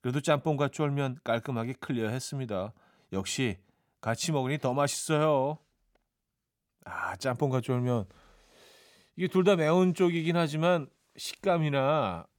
그래도 짬뽕과 쫄면 깔끔하게 클리어 했습니다. 역시, 같이 먹으니 더 맛있어요. 아, 짬뽕과 쫄면. 이게 둘다 매운 쪽이긴 하지만, 식감이나,